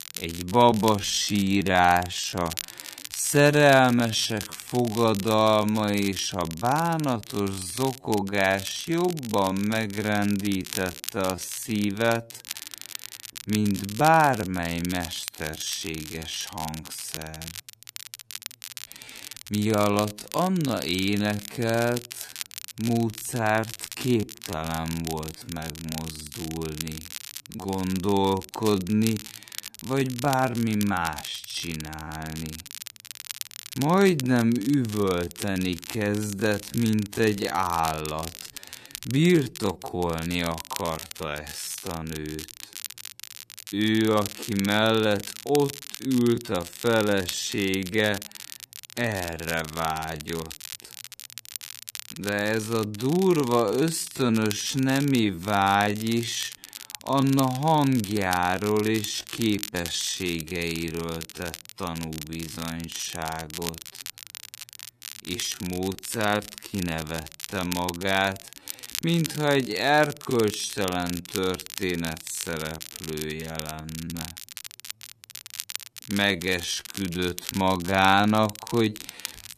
Egy baba sírása, szerelmesek fogadalma és a bánatos zokogás jobban megrendítette a szívet, mint bármely mesterséges hangszer. Mi alatt Anna énekelt, Mozart képtelen volt megmozdulni, gondolkodni vagy bármi más csinálni. Majdnem üvölteni kezdett, mint egy állat, birtokolni akarta ezt a nőt. Ő, aki mellett ott ült a felesége, erre vágyott. De ez a durva ösztönös nemi vágy is Anna hangjáról és képességeiről tett tanúbizonyságot. És Mozart kinevette magát, mintha egy erkölcstelen történet szereplője lenne. Megesküdött magának, hogy